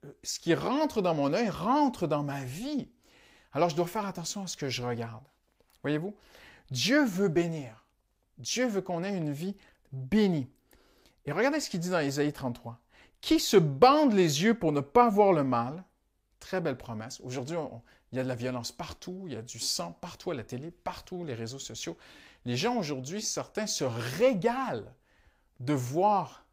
ce qui rentre dans mon œil rentre dans ma vie. Alors je dois faire attention à ce que je regarde. Voyez-vous Dieu veut bénir. Dieu veut qu'on ait une vie bénie. Et regardez ce qu'il dit dans Isaïe 33. Qui se bande les yeux pour ne pas voir le mal Très belle promesse. Aujourd'hui, il y a de la violence partout, il y a du sang partout à la télé, partout les réseaux sociaux. Les gens aujourd'hui, certains se régalent de voir